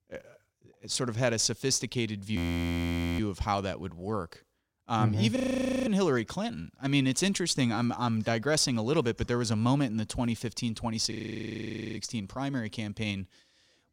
uh, sort of had a sophisticated view of how that would work. Um, mm-hmm. Even Hillary Clinton. I mean, it's interesting. I'm, I'm digressing a little bit, but there was a moment in the 2015 2016 primary campaign